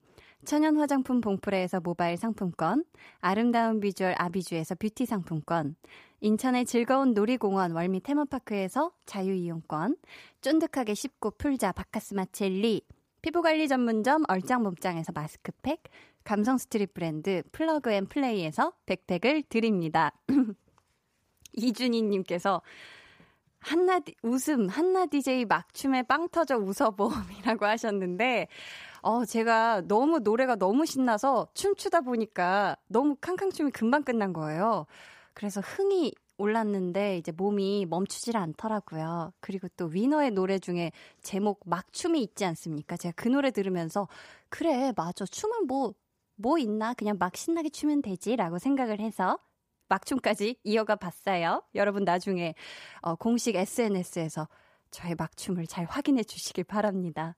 천연 화장품 봉프레에서 모바일 상품권, 아름다운 비주얼 아비주에서 뷰티 상품권, 인천의 즐거운 놀이공원 월미 테마파크에서 자유 이용권, 쫀득하게 씹고 풀자 바카스마 젤리, 피부관리 전문점 얼짱몸짱에서 마스크팩, 감성 스트릿 브랜드 플러그앤플레이에서 백팩을 드립니다. 이준희님께서 한나디, 웃음, 한나디제이 막춤에 빵 터져 웃어봄이라고 하셨는데, 어, 제가 너무 노래가 너무 신나서 춤추다 보니까 너무 캄캄춤이 금방 끝난 거예요. 그래서 흥이 올랐는데 이제 몸이 멈추질 않더라고요. 그리고 또 위너의 노래 중에 제목 막춤이 있지 않습니까? 제가 그 노래 들으면서, 그래, 맞아. 춤은 뭐, 뭐 있나? 그냥 막 신나게 추면 되지. 라고 생각을 해서, 막춤까지 이어가 봤어요. 여러분, 나중에, 어, 공식 SNS에서 저의 막춤을 잘 확인해 주시길 바랍니다.